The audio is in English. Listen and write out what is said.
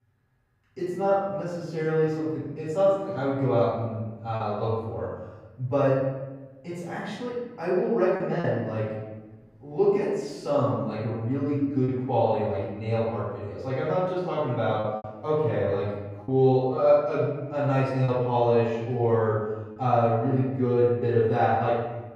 it's not necessarily something it's not something I would go out and uh look for. But it's actually I will recommend like look at some like a really good quality like nail art videos. Like I'm not just talking about okay like cool uh, a, a nice nail polish or a really good bit of that like